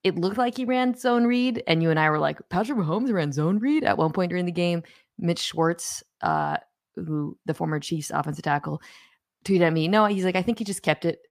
it looked like he ran zone read. And you and I were like, Patrick Mahomes ran zone read at one point during the game. Mitch Schwartz, uh, who the former Chiefs offensive tackle, tweeted at me, No, he's like, I think he just kept it